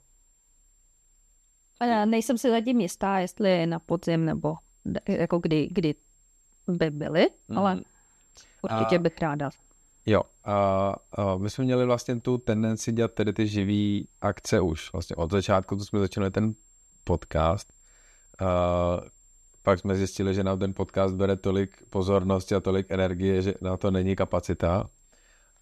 A nejsem si zatím jistá, jestli je na podzim nebo jako kdy, kdy by byly, hmm. ale určitě by bych rád Jo, a, my jsme měli vlastně tu tendenci dělat tedy ty živý akce už. Vlastně od začátku, co jsme začali ten podcast, a pak jsme zjistili, že na ten podcast bere tolik pozornosti a tolik energie, že na to není kapacita.